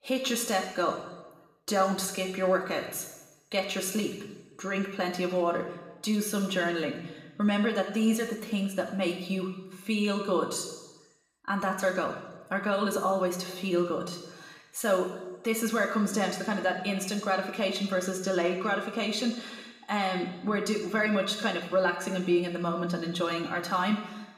Hit your step goal. Don't skip your workouts. Get your sleep. Drink plenty of water. Do some journaling. Remember that these are the things that make you feel good and that's our goal our goal is always to feel good so this is where it comes down to the kind of that instant gratification versus delayed gratification and um, we're do- very much kind of relaxing and being in the moment and enjoying our time